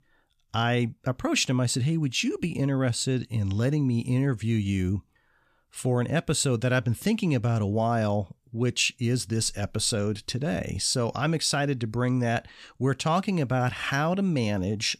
I approached him. I said, Hey, would you be interested in letting me interview you for an episode that I've been thinking about a while? which is this episode today so i'm excited to bring that we're talking about how to manage